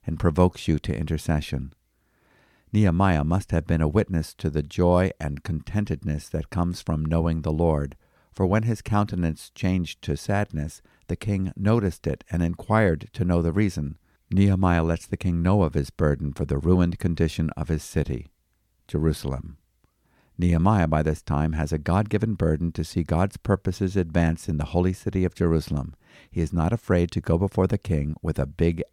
and provokes you to intercession? Nehemiah must have been a witness to the joy and contentedness that comes from knowing the Lord, for when his countenance changed to sadness, the king noticed it and inquired to know the reason. Nehemiah lets the king know of his burden for the ruined condition of his city. Jerusalem. Nehemiah by this time has a God given burden to see God's purposes advance in the holy city of Jerusalem. He is not afraid to go before the king with a big